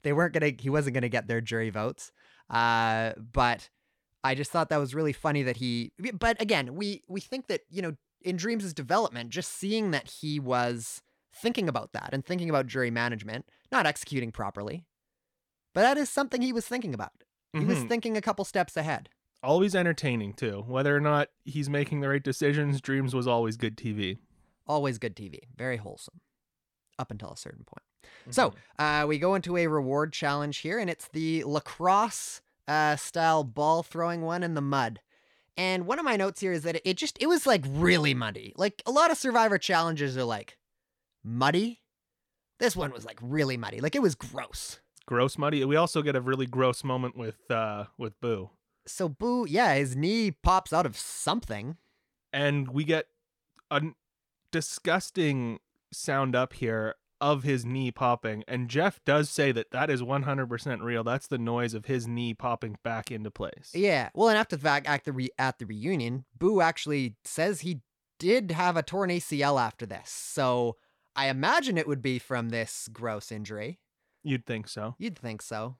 they weren't gonna he wasn't gonna get their jury votes. Uh, but I just thought that was really funny that he but again, we we think that, you know, in Dreams' development, just seeing that he was thinking about that and thinking about jury management, not executing properly, but that is something he was thinking about. He mm-hmm. was thinking a couple steps ahead. Always entertaining too. Whether or not he's making the right decisions, Dreams was always good TV. Always good TV. Very wholesome. Up until a certain point. Mm-hmm. so uh, we go into a reward challenge here and it's the lacrosse uh, style ball throwing one in the mud and one of my notes here is that it just it was like really muddy like a lot of survivor challenges are like muddy this one was like really muddy like it was gross it's gross muddy we also get a really gross moment with uh with boo so boo yeah his knee pops out of something and we get a disgusting sound up here of his knee popping, and Jeff does say that that is one hundred percent real. That's the noise of his knee popping back into place. Yeah. Well, and after the fact, at the re- at the reunion, Boo actually says he did have a torn ACL after this. So I imagine it would be from this gross injury. You'd think so. You'd think so,